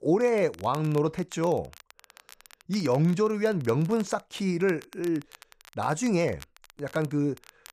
오래 왕노릇 했죠. 이 영조를 위한 명분 쌓기를 나중에 약간 그